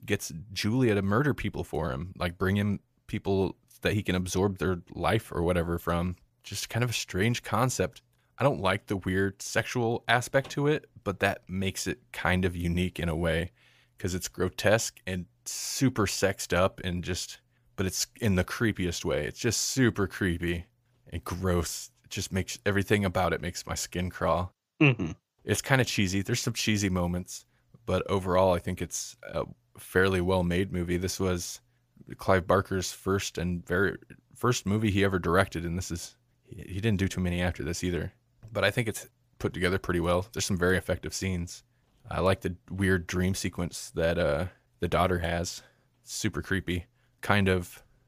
gets Julia to murder people for him, like bring him people that he can absorb their life or whatever from. Just kind of a strange concept. I don't like the weird sexual aspect to it, but that makes it kind of unique in a way, because it's grotesque and super sexed up and just, but it's in the creepiest way. It's just super creepy and gross. It just makes everything about it makes my skin crawl. Mm -hmm. It's kind of cheesy. There's some cheesy moments, but overall, I think it's a fairly well-made movie. This was Clive Barker's first and very first movie he ever directed, and this is he, he didn't do too many after this either. But I think it's put together pretty well. There's some very effective scenes. I like the weird dream sequence that uh, the daughter has. Super creepy, kind of